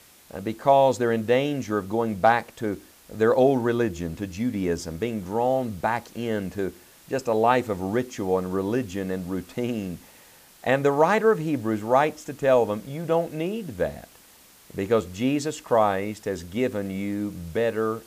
uh, because they're in danger of going back to their old religion, to Judaism, being drawn back into just a life of ritual and religion and routine. And the writer of Hebrews writes to tell them, You don't need that. Because Jesus Christ has given you better